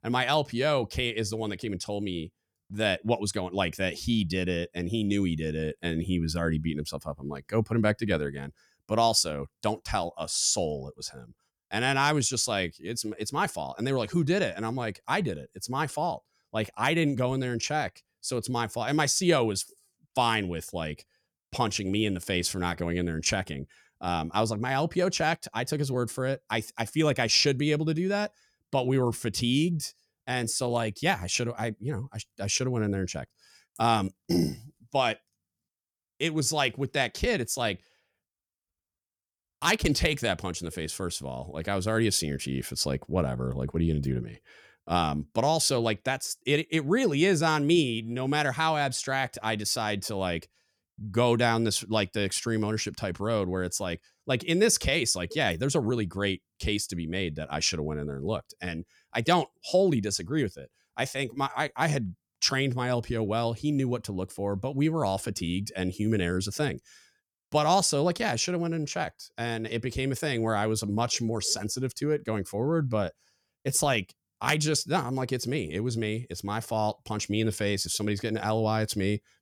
and my lpo kate is the one that came and told me that what was going like that he did it and he knew he did it and he was already beating himself up i'm like go put him back together again but also don't tell a soul it was him and then i was just like it's it's my fault and they were like who did it and i'm like i did it it's my fault like i didn't go in there and check so it's my fault. And my CO was fine with like punching me in the face for not going in there and checking. Um, I was like, my LPO checked. I took his word for it. I, th- I feel like I should be able to do that, but we were fatigued. And so, like, yeah, I should have, I, you know, I, I should have went in there and checked. Um, but it was like with that kid, it's like, I can take that punch in the face, first of all. Like, I was already a senior chief. It's like, whatever. Like, what are you going to do to me? Um, but also, like that's it. It really is on me. No matter how abstract I decide to like go down this, like the extreme ownership type road, where it's like, like in this case, like yeah, there's a really great case to be made that I should have went in there and looked. And I don't wholly disagree with it. I think my I, I had trained my LPO well. He knew what to look for. But we were all fatigued, and human error is a thing. But also, like yeah, I should have went and checked. And it became a thing where I was much more sensitive to it going forward. But it's like. I just, no, I'm like, it's me. It was me. It's my fault. Punch me in the face. If somebody's getting an LOI, it's me.